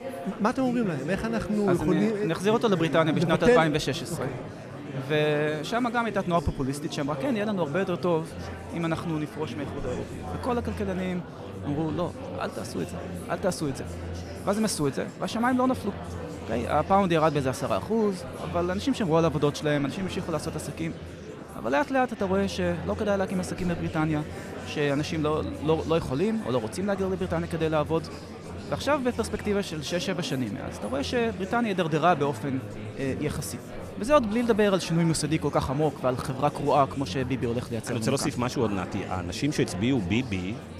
ما, מה אתם אומרים להם? איך אנחנו אז יכולים... אז אני אחזיר את... אותו לבריטניה בשנת לבטל... 2016. Okay. ושם גם הייתה תנועה פופוליסטית שאמרה, כן, יהיה לנו הרבה יותר טוב אם אנחנו נפרוש מהאיחוד האירופי. וכל הכלכלנים אמרו, לא, אל תעשו את זה, אל תעשו את זה. ואז הם עשו את זה, והשמיים לא נפלו. Okay? הפאונד ירד באיזה עשרה אחוז, אבל אנשים שמרו על העבודות שלהם, אנשים המשיכו לעשות עסקים. אבל לאט לאט אתה רואה שלא כדאי להקים עסקים בבריטניה, שאנשים לא, לא, לא יכולים או לא רוצים להגיע לבריטניה כדי לעבוד. ועכשיו בפרספקטיבה של 6-7 שנים מאז, אתה רואה שבריטניה הדרדרה באופן אה, יחסי. וזה עוד בלי לדבר על שינוי מוסדי כל כך עמוק ועל חברה קרואה כמו שביבי הולך לייצר. אני רוצה להוסיף משהו עוד, נתי. האנשים שהצביעו ביבי...